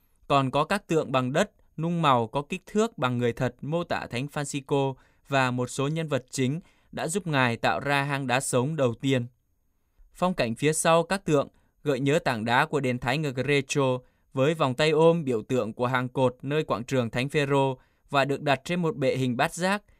còn có các tượng bằng đất, nung màu có kích thước bằng người thật mô tả Thánh Francisco và một số nhân vật chính đã giúp ngài tạo ra hang đá sống đầu tiên. Phong cảnh phía sau các tượng gợi nhớ tảng đá của đền Thái người Greco với vòng tay ôm biểu tượng của hàng cột nơi quảng trường Thánh Phaero và được đặt trên một bệ hình bát giác